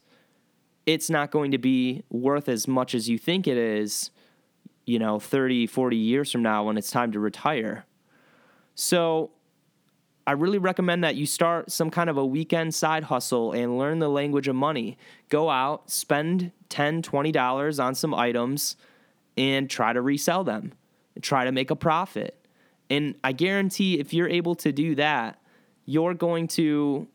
It's not going to be worth as much as you think it is, you know, 30, 40 years from now when it's time to retire. So, I really recommend that you start some kind of a weekend side hustle and learn the language of money. Go out, spend $10, $20 on some items and try to resell them, try to make a profit. And I guarantee if you're able to do that, you're going to